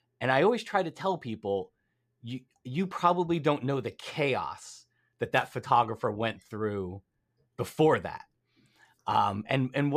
i and i always try to tell people you you probably don't know the chaos that that photographer went through before that um and and